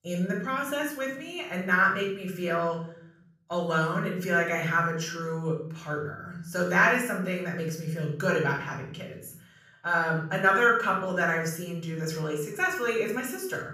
In the process with me and not make me feel alone and feel like I have a true partner. So, that is something that makes me feel good about having kids. Um, another couple that I've seen do this really successfully is my sister.